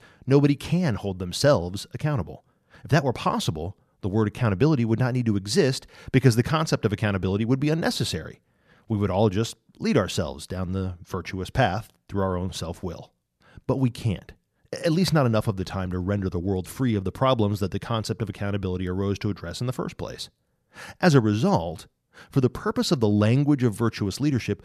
nobody can hold themselves accountable. If that were possible, the word accountability would not need to exist because the concept of accountability would be unnecessary. We would all just lead ourselves down the virtuous path through our own self will. But we can't, at least not enough of the time to render the world free of the problems that the concept of accountability arose to address in the first place. As a result, for the purpose of the language of virtuous leadership,